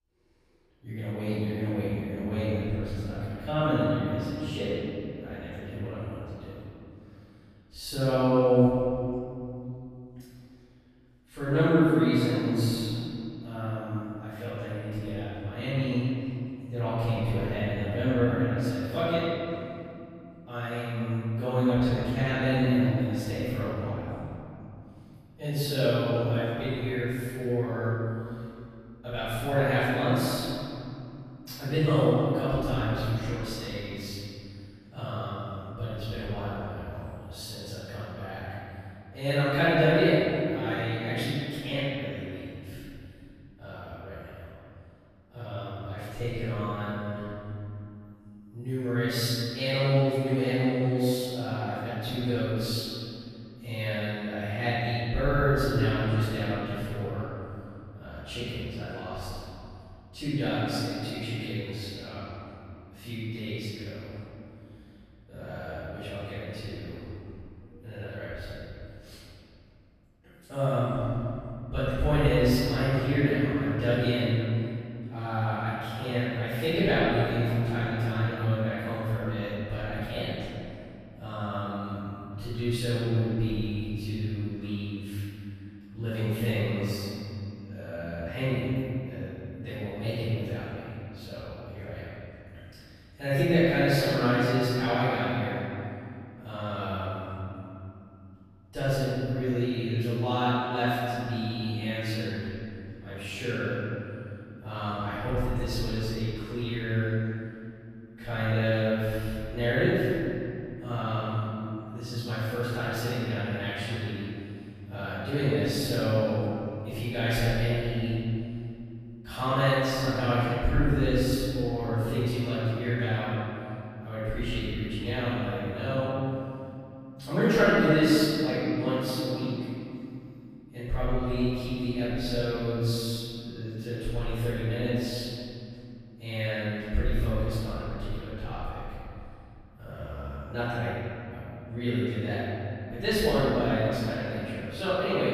You're going to wait and you're going to wait and you're going to wait, and that person's not going to come, and then you're going to say, shit, I never did what I wanted to do. So, for a number of reasons, um, I felt I needed to get out of Miami. And it all came to a head in November. And I said, fuck it. I am going up to the cabin and I'm going to stay for a while. And so I've been here for about four and a half months. I've been home a couple times for short stays. Um, but it's been a while now since I've gone back, and I'm kind of dug in. I actually can't really leave uh, right now. Um, I've taken on numerous animals, new animals. Uh, I've got two goats, and I had eight birds, and now I'm just down to four uh, chickens. I lost two ducks and two chickens um, a few days ago. Uh, which i'll get into in another episode um, but the point is i'm here now i'm dug in uh, i can't i think about leaving from time to time and going back home for a bit but i can't um, to do so would be to leave living things uh, hanging uh, they won't make it without me so here i am and i think that kind of summarizes how i got here um, doesn't really there's a lot left to be answered i'm sure um, i hope that this was a clear kind of narrative um, this is my first time sitting down and actually uh, doing this so if you guys have any comments on how I can improve this or things you'd like to hear about. I would appreciate you reaching out and letting me know. I'm going to try to do this like once a week and probably keep the episodes to 20-30 minutes and pretty focused on a particular topic. Uh not that I really did that with this one, but it's kind of the intro. So anyway,